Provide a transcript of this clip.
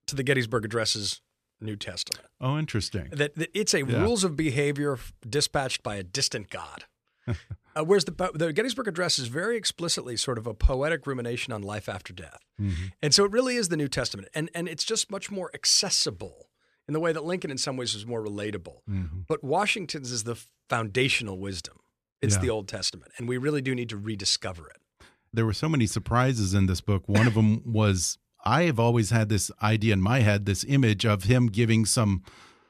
to the Gettysburg Addresses. New Testament. Oh, interesting. That, that it's a yeah. rules of behavior dispatched by a distant God. Uh, whereas the, the Gettysburg Address is very explicitly sort of a poetic rumination on life after death, mm-hmm. and so it really is the New Testament, and and it's just much more accessible in the way that Lincoln, in some ways, is more relatable. Mm-hmm. But Washington's is the foundational wisdom. It's yeah. the Old Testament, and we really do need to rediscover it. There were so many surprises in this book. One of them was. I have always had this idea in my head, this image of him giving some